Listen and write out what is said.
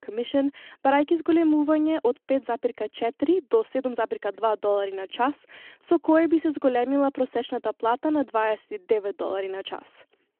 Commission, барајќи зголемување од 5,4 до 7,2 долари на час, со кое би се зголемила просечната плата на 29 долари на час.